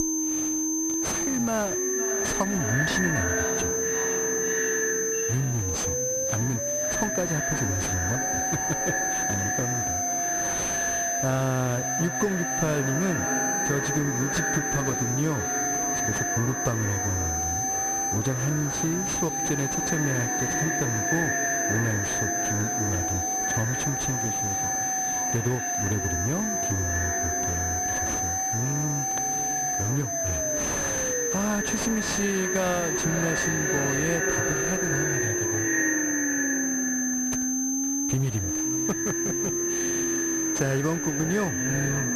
설마 성이 윤신은 아니겠죠? 윤윤슬. 아니면 성까지 합해서 윤슬인가? 아닐 겁니다. 아 6068님은 저 지금 무직급하거든요 집에서 공부방을 하고 있는데 오전 1시 수업 전에 채점해야 할게 산더미고 온라인 수업 중인 우리 아들 점심 챙겨 줘야 되고 그래도 노래 들으며 기운 내 볼게요. 그러셨어요. 음. 그럼요. 예. 아, 최수미 씨가 질문하신 거에 답을 해야 되나 말아야 되나. 비밀입니다. 자, 이번 곡은요. 음.